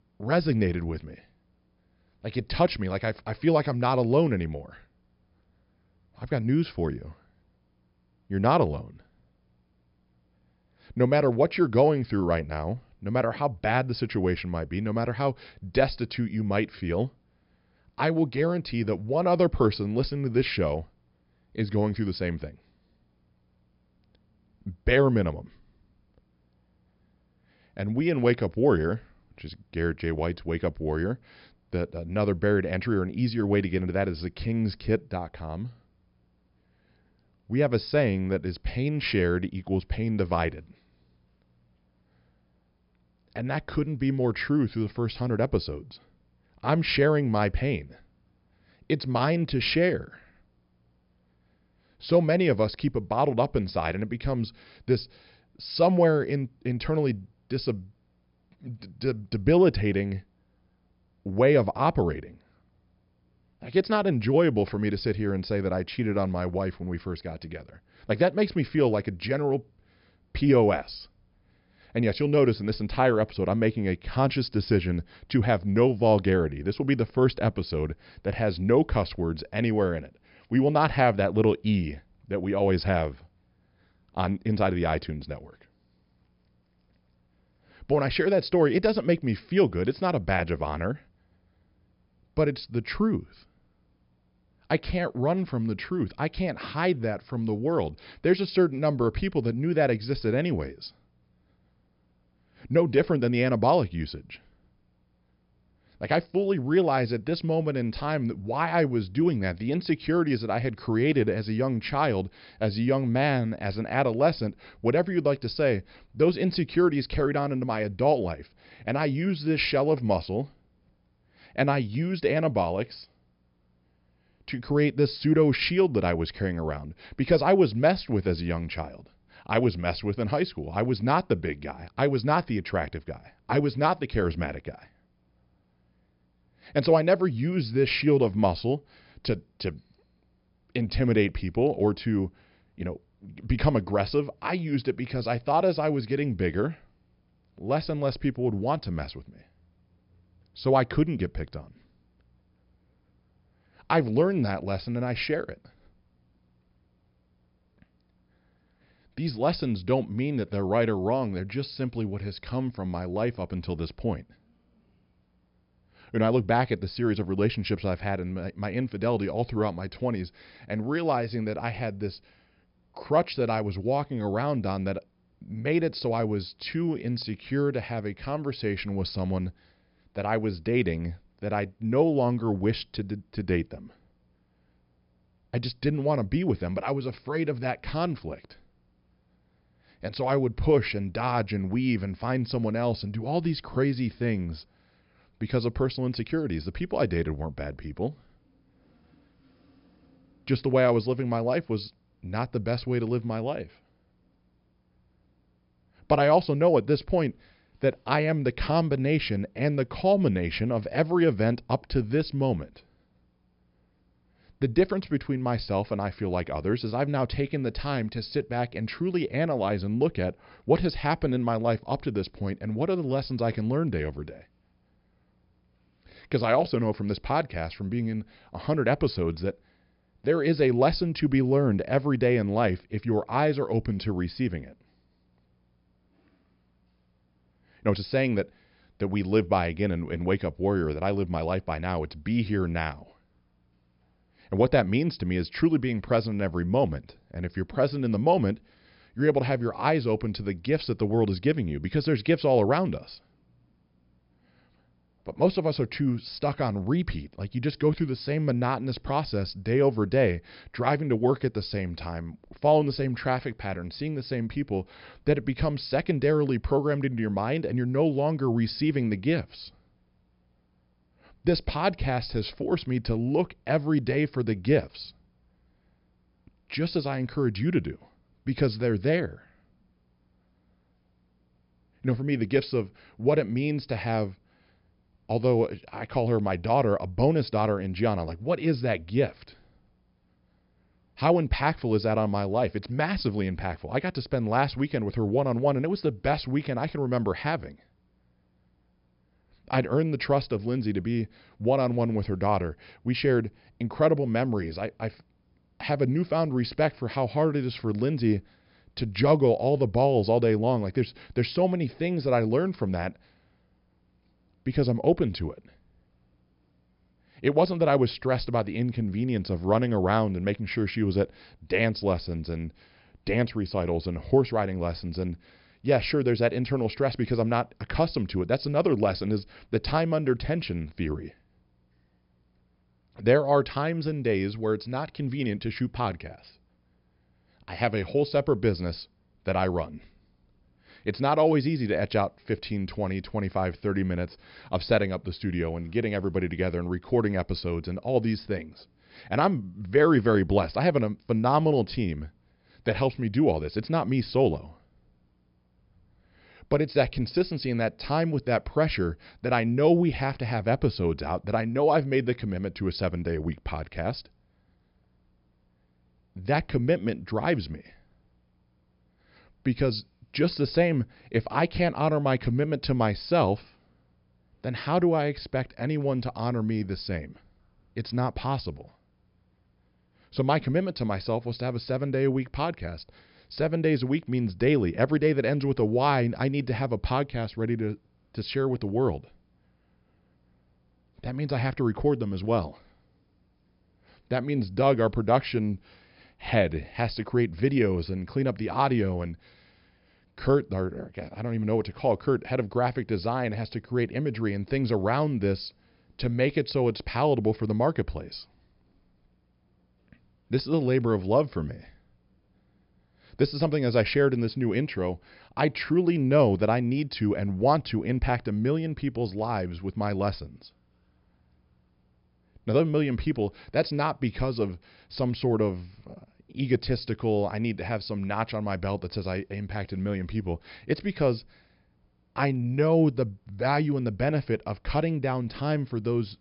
resonated with me. Like it touched me, like I, I feel like I'm not alone anymore. I've got news for you. You're not alone. No matter what you're going through right now, no matter how bad the situation might be, no matter how destitute you might feel, I will guarantee that one other person listening to this show. Is going through the same thing. Bare minimum. And we in Wake Up Warrior, which is Garrett J. White's Wake Up Warrior, that another buried entry or an easier way to get into that is the Kingskit.com. We have a saying that is pain shared equals pain divided. And that couldn't be more true through the first hundred episodes. I'm sharing my pain. It's mine to share. So many of us keep it bottled up inside, and it becomes this somewhere in internally disab- de- debilitating way of operating. Like, it's not enjoyable for me to sit here and say that I cheated on my wife when we first got together. Like, that makes me feel like a general POS. And yes, you'll notice in this entire episode, I'm making a conscious decision to have no vulgarity. This will be the first episode that has no cuss words anywhere in it. We will not have that little E that we always have on, inside of the iTunes network. But when I share that story, it doesn't make me feel good. It's not a badge of honor, but it's the truth. I can't run from the truth. I can't hide that from the world. There's a certain number of people that knew that existed, anyways. No different than the anabolic usage. Like, I fully realized at this moment in time that why I was doing that, the insecurities that I had created as a young child, as a young man, as an adolescent, whatever you'd like to say, those insecurities carried on into my adult life. And I used this shell of muscle and I used anabolics to create this pseudo shield that I was carrying around because I was messed with as a young child. I was messed with in high school. I was not the big guy, I was not the attractive guy, I was not the charismatic guy. And so I never used this shield of muscle to, to intimidate people or to, you know, become aggressive. I used it because I thought as I was getting bigger, less and less people would want to mess with me. So I couldn't get picked on. I've learned that lesson and I share it. These lessons don't mean that they're right or wrong. They're just simply what has come from my life up until this point and you know, i look back at the series of relationships i've had and in my, my infidelity all throughout my 20s and realizing that i had this crutch that i was walking around on that made it so i was too insecure to have a conversation with someone that i was dating that i no longer wished to d- to date them i just didn't want to be with them but i was afraid of that conflict and so i would push and dodge and weave and find someone else and do all these crazy things because of personal insecurities. The people I dated weren't bad people. Just the way I was living my life was not the best way to live my life. But I also know at this point that I am the combination and the culmination of every event up to this moment. The difference between myself and I feel like others is I've now taken the time to sit back and truly analyze and look at what has happened in my life up to this point and what are the lessons I can learn day over day. Because I also know from this podcast, from being in a hundred episodes, that there is a lesson to be learned every day in life if your eyes are open to receiving it. You know, it's a saying that that we live by again in, in Wake Up Warrior. That I live my life by now. It's be here now. And what that means to me is truly being present in every moment. And if you're present in the moment, you're able to have your eyes open to the gifts that the world is giving you because there's gifts all around us. But most of us are too stuck on repeat. Like you just go through the same monotonous process day over day, driving to work at the same time, following the same traffic pattern, seeing the same people, that it becomes secondarily programmed into your mind and you're no longer receiving the gifts. This podcast has forced me to look every day for the gifts, just as I encourage you to do, because they're there. You know, for me, the gifts of what it means to have. Although I call her my daughter, a bonus daughter in Gianna. Like, what is that gift? How impactful is that on my life? It's massively impactful. I got to spend last weekend with her one on one, and it was the best weekend I can remember having. I'd earned the trust of Lindsay to be one on one with her daughter. We shared incredible memories. I, I f- have a newfound respect for how hard it is for Lindsay to juggle all the balls all day long. Like, there's, there's so many things that I learned from that because I'm open to it. It wasn't that I was stressed about the inconvenience of running around and making sure she was at dance lessons and dance recitals and horse riding lessons and yeah sure there's that internal stress because I'm not accustomed to it. That's another lesson is the time under tension theory. There are times and days where it's not convenient to shoot podcasts. I have a whole separate business that I run. It's not always easy to etch out 15, 20, 25, 30 minutes of setting up the studio and getting everybody together and recording episodes and all these things. And I'm very, very blessed. I have a phenomenal team that helps me do all this. It's not me solo, but it's that consistency and that time with that pressure that I know we have to have episodes out, that I know I've made the commitment to a seven day a week podcast. That commitment drives me because. Just the same, if I can't honor my commitment to myself, then how do I expect anyone to honor me the same? It's not possible. So, my commitment to myself was to have a seven day a week podcast. Seven days a week means daily. Every day that ends with a Y, I need to have a podcast ready to, to share with the world. That means I have to record them as well. That means Doug, our production head, has to create videos and clean up the audio and kurt or i don't even know what to call it kurt head of graphic design has to create imagery and things around this to make it so it's palatable for the marketplace this is a labor of love for me this is something as i shared in this new intro i truly know that i need to and want to impact a million people's lives with my lessons now that million people that's not because of some sort of uh, Egotistical, I need to have some notch on my belt that says I impacted a million people. It's because I know the value and the benefit of cutting down time for those